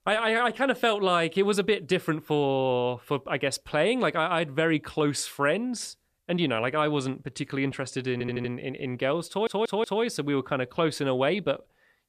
I, I, I kind of felt like it was a bit different for for I guess playing like I, I had very close friends and you know like I wasn't particularly interested in, in, in girls' toys so we were kind of close in a way but